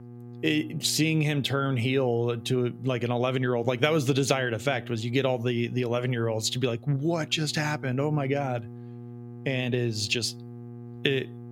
it, seeing him turn heel to like an eleven year old, like that was the desired effect. Was you get all the the eleven year olds to be like, "What just happened? Oh my god!" And is just it.